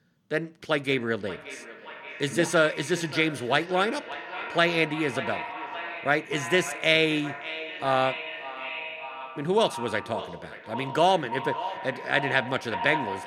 then play Gabriel Davis. Is this yeah. a is this a James White lineup? Play Andy Isabella, right? Is this a uh I mean, who else was I talking about? I mean, Gallman. If it, it, I didn't have much of the Bengals,